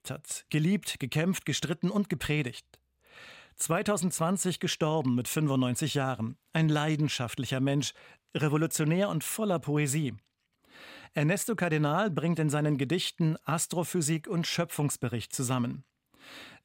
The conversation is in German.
hat, geliebt, gekämpft, gestritten und gepredigt. 2020 gestorben mit 95 Jahren. Ein leidenschaftlicher Mensch, revolutionär und voller Poesie. Ernesto Kardinal bringt in seinen Gedichten Astrophysik und Schöpfungsbericht zusammen.